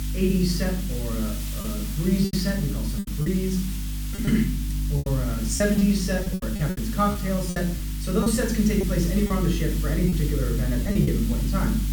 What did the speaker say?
eighty set or a, a breezy set, we call summer breeze, or a 70s set or a captain's cocktail set. So those sets can take place anywhere on the ship for any particular event at any given point in time.